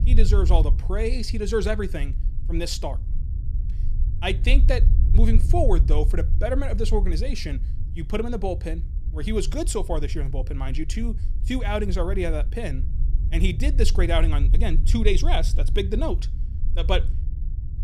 He deserves all the praise. He deserves everything from this start. I think that moving forward, though, for the betterment of this organization, you put him in the bullpen where he was good so far this year in the bullpen, mind you, two, two outings already out of that pin. And he did this great outing on, again, two days rest. That's big to note. But